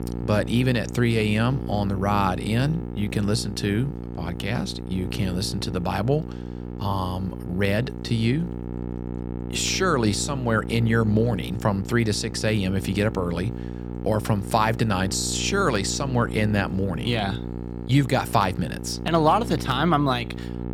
But even at 3 a.m., on the ride in, you can listen to a podcast, you can listen to the Bible um, read to you surely somewhere in your morning from 3 to 6 a.m. if you get up early or from 5 to 9 surely somewhere in that morning yeah you've got 5 minutes and a lot of the time i'm like